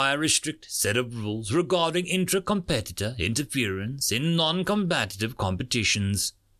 a strict set of rules regarding intra-competitor interference in non-competitive competitions